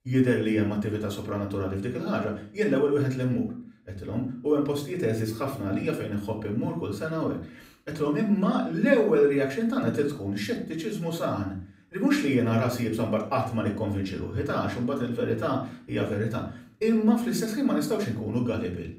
jidru li sopranaturali f'dik il-ħagġa, jen l-ewel u l emmur etlom, u għem postiet eżis ħafna li għafajn nħobbi mur kull sena u għek. Etlom imma l-ewel reaction tana t-tkun xettiċizmu saħan. Li mux li jena rasi jibsan barqat man ikkonvinċiru, ħitax un bat il verità hija verità. Imma fl-istess ma istawxin kunu għalibil.